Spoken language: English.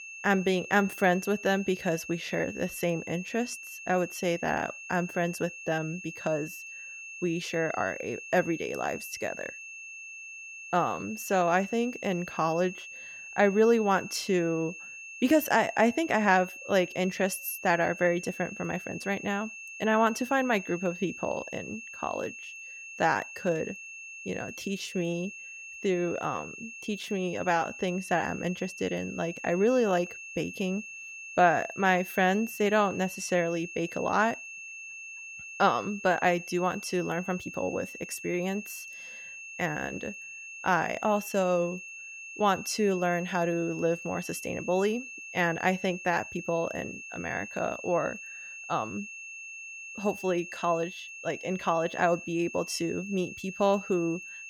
I'm being I'm friends with them because we share the same interests. I would say that I'm friends with them because we share our everyday lives together. Um, so I think in college, I really want to. Because I, I think I have like interests that are very different from my friends right now. and I want to find my group of people in college that could you know teach me through um, teach me about things that I'm interested in. Like I really like baking, but my friends, they don't necessarily bake a lot. Um, but I do want to learn from people with experience. and I also want to learn how to live more sustainably and i think that people in america or um, hopefully college like in college i would be able to meet people who